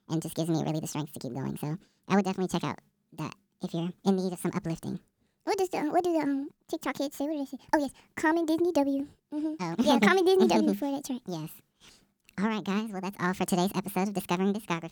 and just gives me really the strength to keep going. So I would definitely check out that if you're in need of some uplifting. What does the what do the um, TikTok kids say? What do they say? Oh yes. Common Disney W. Mm-hmm. Oh. Yeah, common Disney W for that track. Yes. All right, guys. Well, that's all for today's episode of Discovering